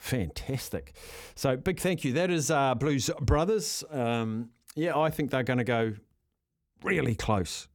fantastic so big thank you that is uh, blues brothers um, yeah i think they're going to go Really close,